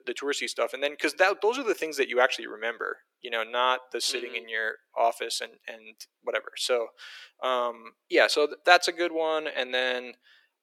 the touristy stuff and then cuz those are the things that you actually remember you know not the sitting mm-hmm. in your office and and whatever so um yeah so th- that's a good one and then